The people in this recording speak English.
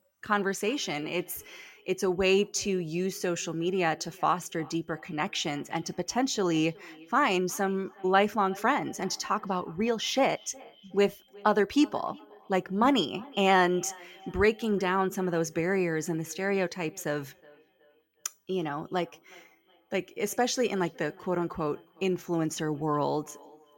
conversation, it's, it's a way to use social media to foster deeper connections and to potentially find some lifelong friends and to talk about real shit with other people like money and breaking down some of those barriers and the stereotypes of you know like like especially in like the quote unquote influencer world